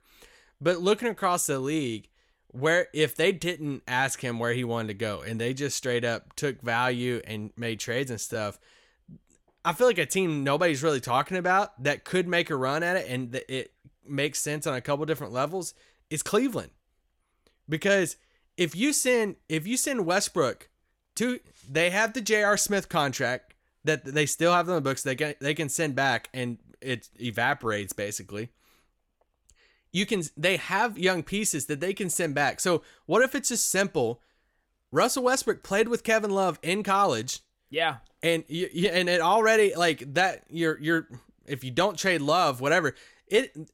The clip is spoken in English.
But looking across the league, where if they didn't ask him where he wanted to go, and they just straight up took value and made trades and stuff, I feel like a team nobody's really talking about that could make a run at it, and the, it makes sense on a couple of different levels is Cleveland. Because if you send, if you send Westbrook to, they have the JR Smith contract that they still have them in the books, so they can, they can send back and it evaporates basically. You can, they have young pieces that they can send back. So what if it's just simple? Russell Westbrook played with Kevin Love in college. Yeah. And, you, and it already like that, you're, you're, if you don't trade love, whatever it,